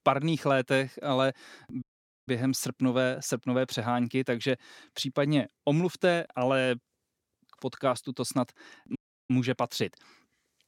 parných létech, ale během srpnové, srpnové přehánky, takže případně omluvte, ale k podcastu to snad může patřit.